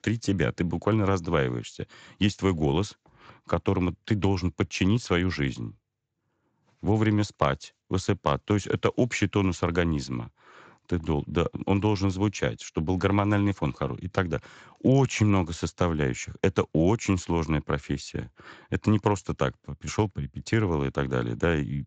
тебя, ты буквально раздваиваешься, есть твой голос, которому ты должен подчинить свою жизнь, вовремя спать, высыпать, то есть это общий тонус организма Дол- да, он должен звучать, чтобы был гормональный фон хороший, и так далее. Очень много составляющих. Это очень сложная профессия. Это не просто так: пришел, порепетировал и так далее. Да, и